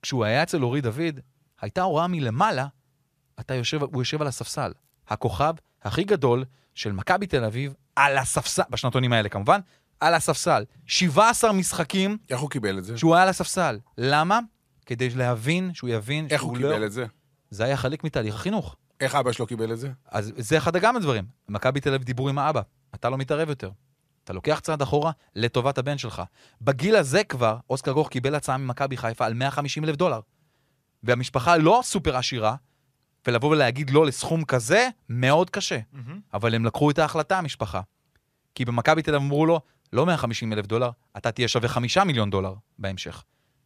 כשהוא היה אצל אורי דוד, הייתה הוראה מלמעלה, יושב, הוא יושב על הספסל. הכוכב הכי גדול של מכבי תל אביב, על הספסל, בשנתונים האלה כמובן. על הספסל. 17 משחקים... איך הוא קיבל את זה? שהוא היה על הספסל. למה? כדי להבין, שהוא יבין, איך שהוא איך הוא לור. קיבל את זה? זה היה חלק מתהליך חינוך. איך אבא שלו קיבל את זה? אז זה אחד הגמר הדברים. מכבי תל אביב דיברו עם האבא, אתה לא מתערב יותר. אתה לוקח צעד אחורה לטובת הבן שלך. בגיל הזה כבר, אוסקר גוך קיבל הצעה ממכבי חיפה על 150 אלף דולר. והמשפחה לא סופר עשירה, ולבוא ולהגיד לא לסכום כזה, מאוד קשה. אבל הם לקחו את ההחלטה, המשפחה. כי במכבי תל לא 150 אלף דולר, אתה תהיה שווה חמישה מיליון דולר בהמשך.